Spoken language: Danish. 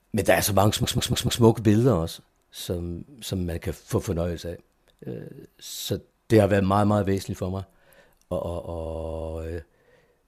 men der er så mange smukke billeder også, som, som man kan få fornøjelse af. Så det har været meget, meget væsentligt for mig at, at, at, at,